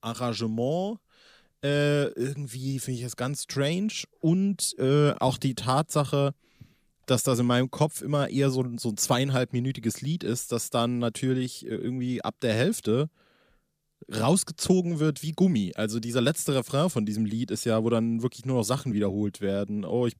Arrangement äh, irgendwie finde ich es ganz strange und äh, auch die Tatsache, dass das in meinem Kopf immer eher so ein so zweieinhalbminütiges Lied ist, das dann natürlich irgendwie ab der Hälfte rausgezogen wird wie Gummi. Also, dieser letzte Refrain von diesem Lied ist ja, wo dann wirklich nur noch Sachen wiederholt werden. Oh, ich